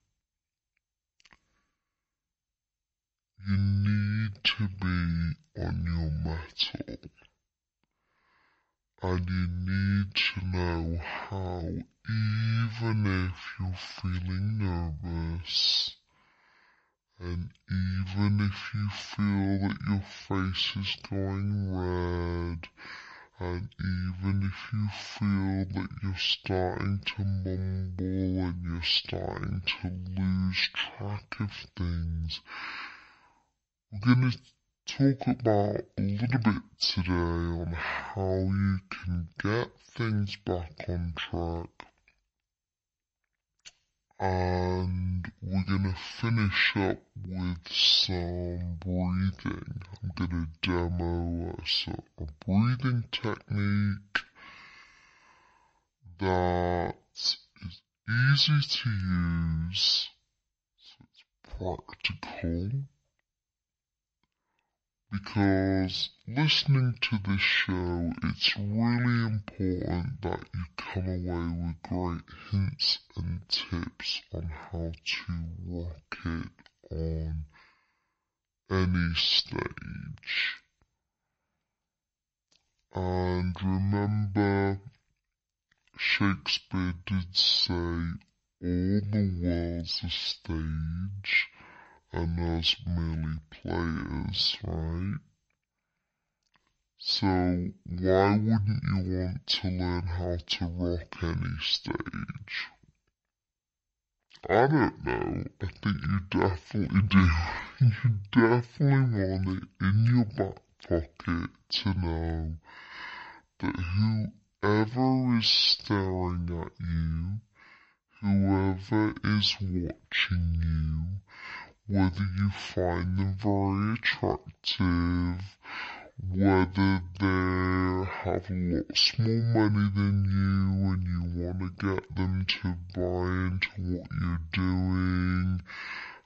you need to be on your metal and you need to know how even if you're feeling nervous and even if you feel that your face is going red, and even if you feel that you're starting to mumble and you're starting to lose track of things, we're going to talk about a little bit today on how you can get things back on track. And we're going to finish up with some breathing. I'm going to demo a, so a breathing technique that is easy to use, so it's practical. Because listening to this show, it's really important that you come away with great hints and tips on how to rock it on any stage. And remember, Shakespeare did say, all the world's a stage and us merely players, right? So why wouldn't you want to learn how to rock any stage? I don't know. I think you definitely do. you definitely want it in your back pocket to know that whoever is staring at you. Whoever is watching you, whether you find them very attractive, whether they have lots more money than you, and you want to get them to buy into what you're doing,